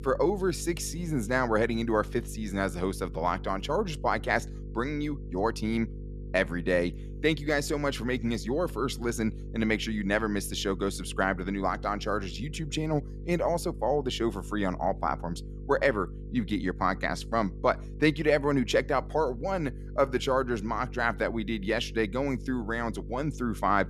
for over six seasons now. We're heading into our fifth season as the host of the Locked On Chargers podcast, bringing you your team every day. Thank you guys so much for making us your first listen. And to make sure you never miss the show, go subscribe to the new Locked On Chargers YouTube channel, and also follow the show for free on all platforms wherever you get your podcast from. But thank you to everyone who checked out part one of the Chargers mock draft that we did yesterday, going through rounds one through five.